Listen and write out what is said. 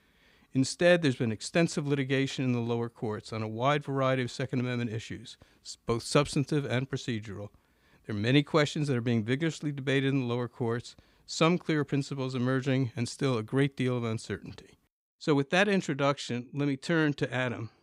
Instead, there has been extensive litigation in the lower courts on a wide variety of Second Amendment issues, both substantive and procedural, there are many questions that are being vigorously debated in the lower courts. Some clear principles emerging, and still a great deal of uncertainty. So, with that introduction, let me turn to Adam